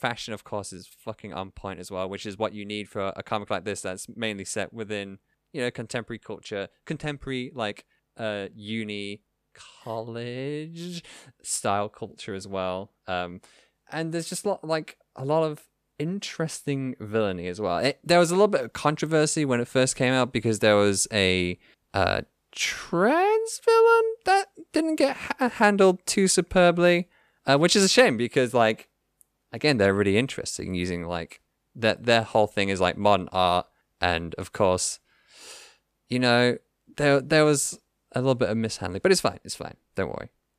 of course is fucking on point as well which is what you need for a comic like this that's mainly set within you know contemporary culture contemporary like uh uni college style culture as well um and there's just a lot like a lot of interesting villainy as well it, there was a little bit of controversy when it first came out because there was a uh Trans villain that didn't get ha- handled too superbly, uh, which is a shame because, like, again, they're really interesting. Using like that, their whole thing is like modern art, and of course, you know, there, there was a little bit of mishandling, but it's fine, it's fine. Don't worry.